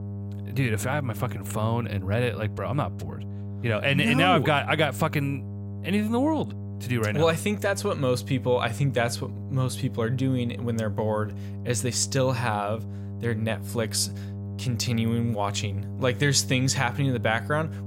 dude, if I have my fucking phone and Reddit, like, bro, I'm not bored, you know? And, no. and now I've got, I got fucking anything in the world to do right now. Well, I think that's what most people, I think that's what most people are doing when they're bored is they still have their Netflix. Continuing watching, like there's things happening in the background,